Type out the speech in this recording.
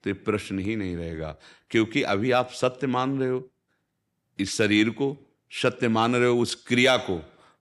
तो ये प्रश्न ही नहीं रहेगा क्योंकि अभी आप सत्य मान रहे हो इस शरीर को सत्य मान रहे हो उस क्रिया को